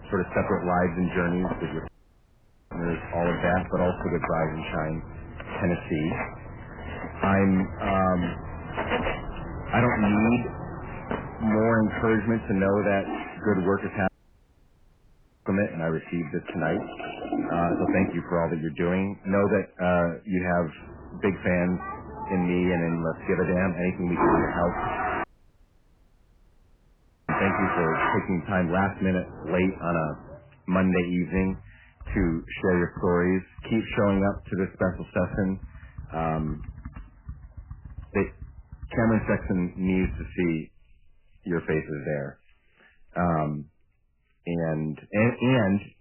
sort of separate lives and journeys with your families partners all of that but also with rise and shine Tennessee I'm um, I don't need more encouragement to know that good work is happening welcome it and I received it tonight uh, so thank you for all that you're doing know that uh, you have big fans in me and in let's give a damn anything we can do to help again thank you for taking time last minute late on a Monday evening. To share your stories, keep showing up to this special session. Um, they, Cameron Sexton needs to see your faces there. Um, and and and